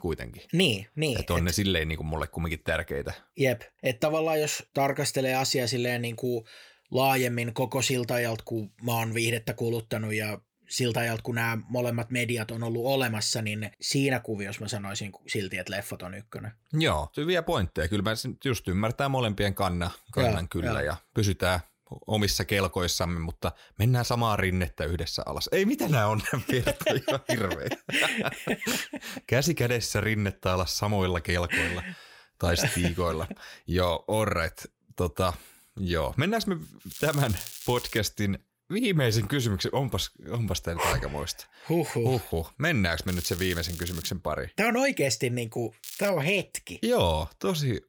kuitenkin. Niin, niin. Että on et... ne silleen niin kuin mulle kumminkin tärkeitä. Jep, että tavallaan jos tarkastelee asiaa niinku laajemmin koko siltajalta, kun mä oon viihdettä kuluttanut ja siltä ajalta, kun nämä molemmat mediat on ollut olemassa, niin siinä kuviossa mä sanoisin silti, että leffot on ykkönen. Joo, hyviä pointteja. Kyllä mä just ymmärtää molempien kannan, kyllä ja, ja pysytään omissa kelkoissamme, mutta mennään samaan rinnettä yhdessä alas. Ei mitä nämä on nämä hirveä. Käsi kädessä rinnettä alas samoilla kelkoilla tai stiikoilla. Joo, orret. Tota, joo. Mennään me tämän podcastin Viimeisen kysymyksen, onpas, onpas tää nyt huh. aika muista. Mennäänkö me nyt sen viimeisen kysymyksen pari. Tämä on oikeasti niin kuin, tämä on hetki. Joo, tosi